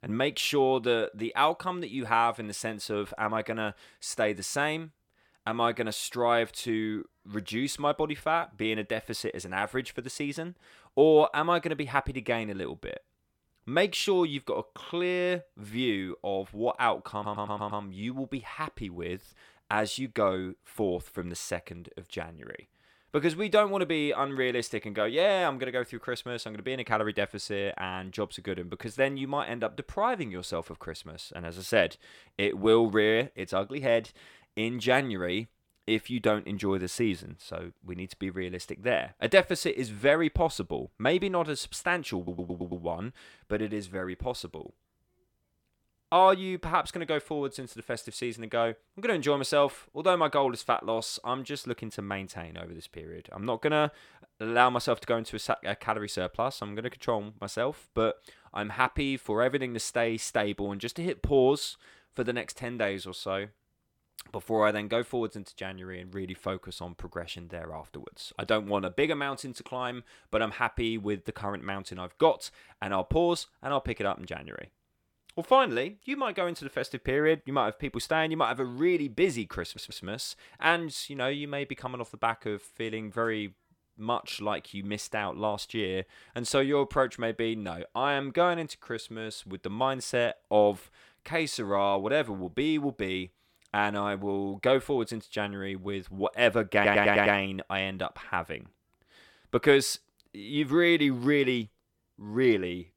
and make sure that the outcome that you have in the sense of am i going to stay the same am i going to strive to reduce my body fat being a deficit as an average for the season or am i going to be happy to gain a little bit make sure you've got a clear view of what outcome you will be happy with as you go forth from the 2nd of january because we don't want to be unrealistic and go, yeah, I'm going to go through Christmas, I'm going to be in a calorie deficit, and jobs are good. And because then you might end up depriving yourself of Christmas. And as I said, it will rear its ugly head in January if you don't enjoy the season. So we need to be realistic there. A deficit is very possible, maybe not a substantial one, but it is very possible. Are you perhaps going to go forwards into the festive season and go? I'm going to enjoy myself. Although my goal is fat loss, I'm just looking to maintain over this period. I'm not going to allow myself to go into a calorie surplus. I'm going to control myself, but I'm happy for everything to stay stable and just to hit pause for the next 10 days or so before I then go forwards into January and really focus on progression there afterwards. I don't want a bigger mountain to climb, but I'm happy with the current mountain I've got and I'll pause and I'll pick it up in January. Well, finally, you might go into the festive period, you might have people staying, you might have a really busy Christmas, and you know, you may be coming off the back of feeling very much like you missed out last year. And so, your approach may be no, I am going into Christmas with the mindset of quesar, whatever will be, will be, and I will go forwards into January with whatever gain I end up having. Because you've really, really really